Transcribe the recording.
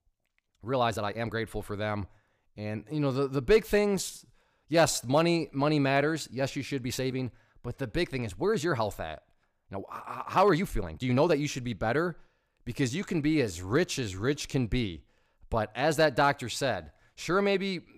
realize that i am grateful for them and you know the, the big things yes money, money matters yes you should be saving but the big thing is where's is your health at you know how are you feeling do you know that you should be better because you can be as rich as rich can be but as that doctor said sure maybe